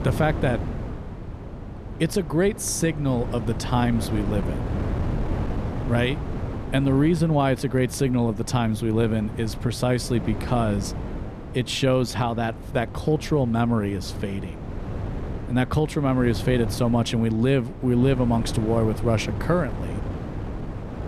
the fact that it's a great signal of the times we live in right and the reason why it's a great signal of the times we live in is precisely because it shows how that, that cultural memory is fading and that cultural memory has faded so much and we live we live amongst a war with russia currently